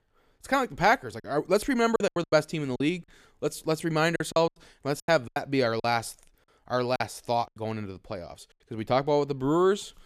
It's kind of like the Packers. Like, our, let's remember that we're the best team in the league. Let's let's remind ourselves. Let's have that be our last our last thought going into the playoffs. Because we talked about with the Brewers,